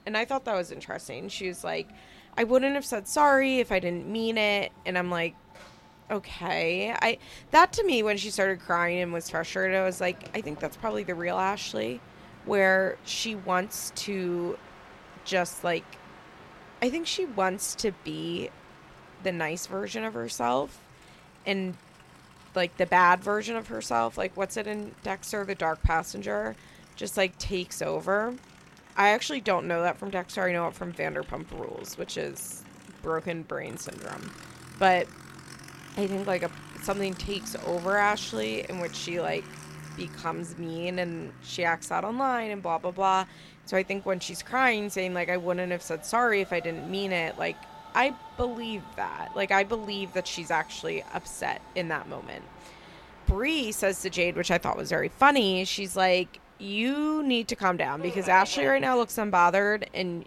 And I thought that was interesting. She was like i wouldn't have said sorry if i didn't mean it and i'm like okay i that to me when she started crying and was frustrated i was like i think that's probably the real ashley where she wants to just like i think she wants to be the nice version of herself and like the bad version of herself like what's it in dexter the dark passenger just like takes over I actually don't know that from Dexter. I know it from Vanderpump Rules, which is broken brain syndrome. But I think like a something takes over Ashley in which she like becomes mean and she acts out online and blah blah blah. So I think when she's crying saying, like, I wouldn't have said sorry if I didn't mean it, like I believe that. Like I believe that she's actually upset in that moment. Bree says to Jade, which I thought was very funny, she's like you need to calm down because Ashley right now looks unbothered and